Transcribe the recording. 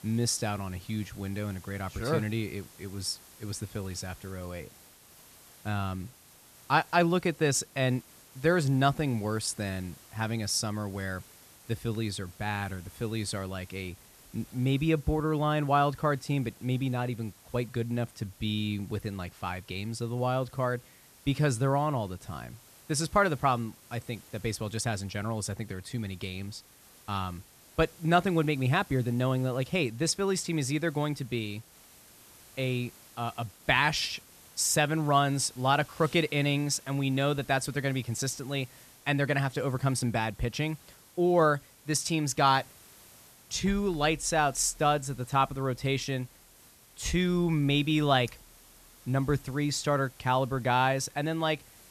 missed out on a huge window and a great opportunity, sure. it, it was it was the Phillies after 08. Um, I I look at this and there is nothing worse than having a summer where the Phillies are bad or the Phillies are like a maybe a borderline wild card team, but maybe not even quite good enough to be within like five games of the wild card because they're on all the time. This is part of the problem I think that baseball just has in general is I think there are too many games. Um, but nothing would make me happier than knowing that like, hey, this Phillies team is either going to be a uh, a bash. Seven runs, a lot of crooked innings, and we know that that's what they're going to be consistently, and they're going to have to overcome some bad pitching. Or this team's got two lights out studs at the top of the rotation, two maybe like number three starter caliber guys, and then like